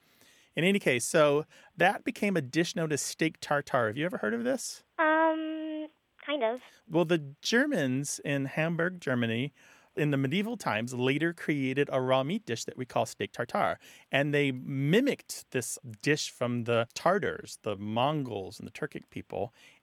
In any case, so that became a dish known as steak tartare. Have you ever heard of this? Um, kind of. Well, the Germans in Hamburg, Germany, in the medieval times, later created a raw meat dish that we call steak tartare, and they mimicked this dish from the Tartars, the Mongols, and the Turkic people,